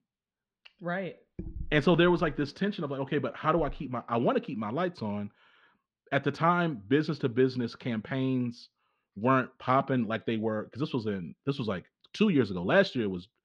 Right. And so there was like this tension of like, okay, but how do I keep my, I want to keep my lights on. At the time, business to business campaigns weren't popping like they were, because this was in, this was like two years ago. Last year it was